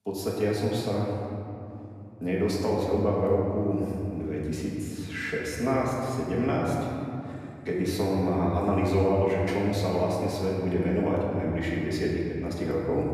podstate ja som sa nedostal zhruba v roku 2016 17 kedy som analyzoval, že čomu sa vlastne svet bude venovať v najbližších 10-15 rokov.